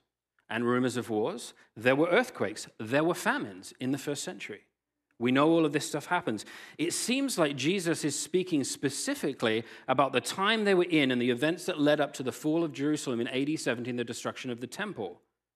and rumors of wars, there were earthquakes, there were famines in the first century. We know all of this stuff happens. It seems like Jesus is speaking specifically about the time they were in and the events that led up to the fall of Jerusalem in AD 17, the destruction of the temple.